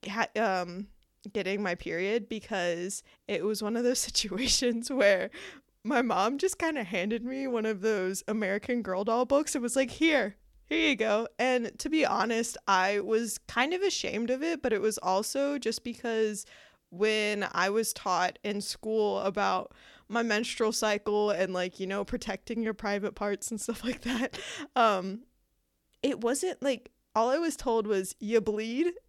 ha- um, getting my period because it was one of those situations where my mom just kind of handed me one of those American Girl doll books. It was like, here, here you go. And to be honest, I was kind of ashamed of it, but it was also just because when I was taught in school about my menstrual cycle, and like you know, protecting your private parts and stuff like that. Um, it wasn't like all I was told was you bleed,